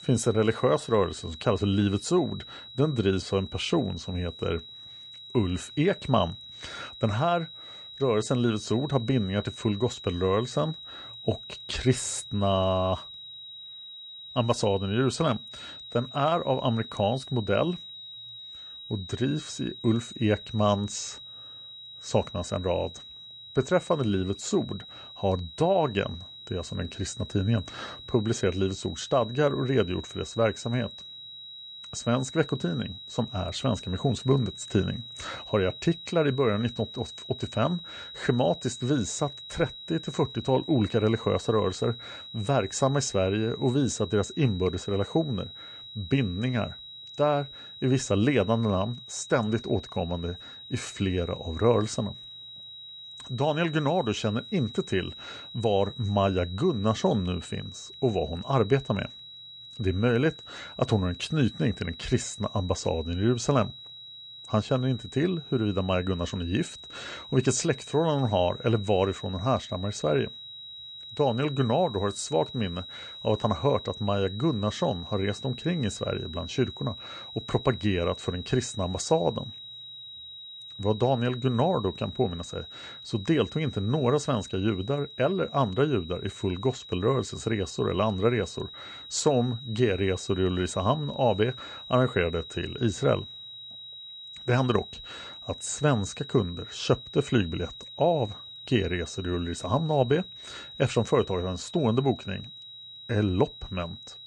finns en religiös rörelse som kallas för Livets ord. Den drivs av en person som heter Ulf Ekman. Den här rörelsen Livets Ord har bindningar till Full gospelrörelsen och kristna ambassaden i Jerusalem. Den är av amerikansk modell och drivs i Ulf Ekmans saknas en rad. Beträffande Livets Ord har Dagen, det är alltså den kristna tidningen publicerat Livets ord stadgar och redogjort för dess verksamhet. Svensk Veckotidning, som är Svenska missionsbundets tidning, har i artiklar i början 1985 schematiskt visat 30 till 40 olika religiösa rörelser verksamma i Sverige och visat deras inbördesrelationer bindningar, där i vissa ledande namn ständigt återkommande i flera av rörelserna. Daniel Gurnadov känner inte till var Maja Gunnarsson nu finns och vad hon arbetar med. Det är möjligt att hon har en knytning till den kristna ambassaden i Jerusalem. Han känner inte till huruvida Maja Gunnarsson är gift och vilket släktförhållande hon har eller varifrån hon härstammar i Sverige. Daniel Gunnardo har ett svagt minne av att han har hört att Maja Gunnarsson har rest omkring i Sverige bland kyrkorna och propagerat för den kristna ambassaden. Vad Daniel Gunnardo kan påminna sig så deltog inte några svenska judar eller andra judar i Full gospelrörelsens resor eller andra resor som G-Resor i Hamn AB arrangerade till Israel. Det hände dock att svenska kunder köpte flygbiljett av G-Resor i Hamn AB eftersom företaget har en stående bokning, Elopment,